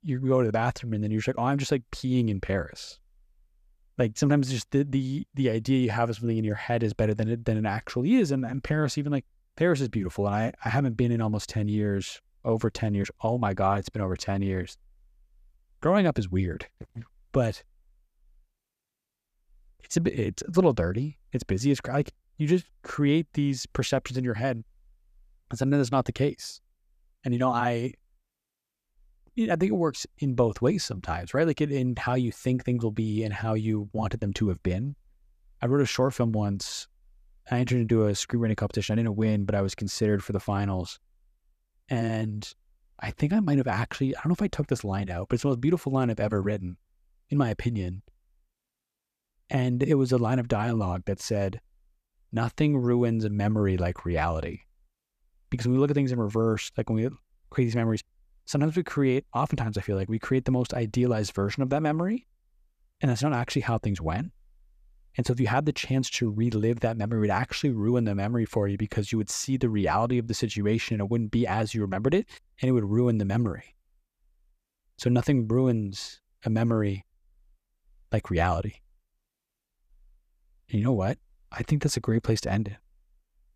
you go to the bathroom and then you're just like, oh, I'm just like peeing in Paris. Like sometimes, just the the, the idea you have of something really in your head is better than it than it actually is. And, and Paris, even like Paris is beautiful, and I I haven't been in almost ten years, over ten years. Oh my God, it's been over ten years. Growing up is weird, but it's a bit, it's a little dirty. It's busy. It's cr- like you just create these perceptions in your head, and sometimes that's not the case. And you know, I. I think it works in both ways sometimes, right? Like in how you think things will be and how you wanted them to have been. I wrote a short film once. I entered into a screenwriting competition. I didn't win, but I was considered for the finals. And I think I might have actually, I don't know if I took this line out, but it's the most beautiful line I've ever written, in my opinion. And it was a line of dialogue that said, Nothing ruins a memory like reality. Because when we look at things in reverse, like when we create these memories, Sometimes we create, oftentimes I feel like we create the most idealized version of that memory, and that's not actually how things went. And so if you had the chance to relive that memory, it would actually ruin the memory for you because you would see the reality of the situation and it wouldn't be as you remembered it, and it would ruin the memory. So nothing ruins a memory like reality. And you know what? I think that's a great place to end it.